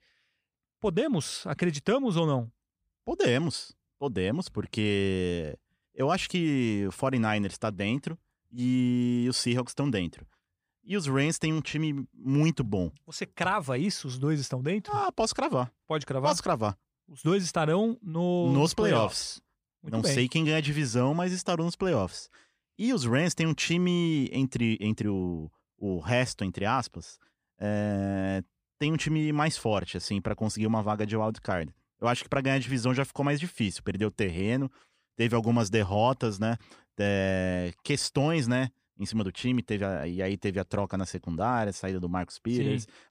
Podemos? Acreditamos ou não? Podemos. Podemos, porque eu acho que o 49ers está dentro e os Seahawks estão dentro. E os Rams têm um time muito bom. Você crava isso? Os dois estão dentro? Ah, posso cravar. Pode cravar? Posso cravar. Os dois estarão nos, nos playoffs. playoffs. Não bem. sei quem ganha a divisão, mas estarão nos playoffs. E os Rams têm um time entre entre o, o resto entre aspas é, tem um time mais forte assim para conseguir uma vaga de wild card. Eu acho que para ganhar a divisão já ficou mais difícil. Perdeu o terreno, teve algumas derrotas, né? É, questões, né? Em cima do time teve a, e aí teve a troca na secundária, a saída do Marcos Peters, Sim.